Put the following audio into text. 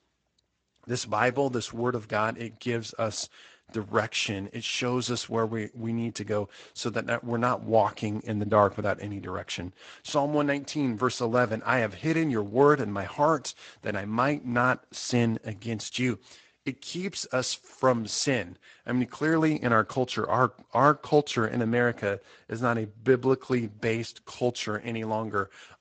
This Bible, this word of God, it gives us direction. It shows us where we, we need to go so that not, we're not walking in the dark without any direction. Psalm 119, verse 11. I have hidden your word in my heart that I might not sin against you. It keeps us from sin. I mean, clearly in our culture, our, our culture in America is not a biblically based culture any longer.